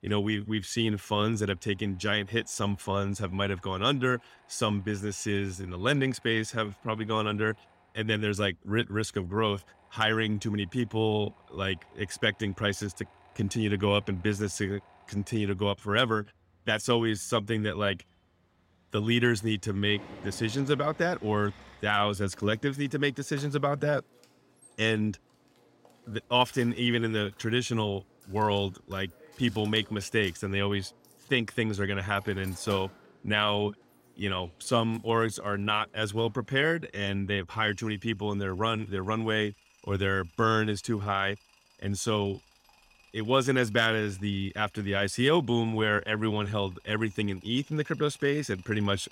You know we've we've seen funds that have taken giant hits. Some funds have might have gone under. Some businesses in the lending space have probably gone under. And then there's like risk of growth, hiring too many people, like expecting prices to continue to go up and business to continue to go up forever. That's always something that like the leaders need to make decisions about that, or DAOs as collectives need to make decisions about that. And the, often, even in the traditional world, like People make mistakes and they always think things are going to happen. And so now, you know, some orgs are not as well prepared and they've hired too many people in their run, their runway, or their burn is too high. And so it wasn't as bad as the after the ICO boom, where everyone held everything in ETH in the crypto space and pretty much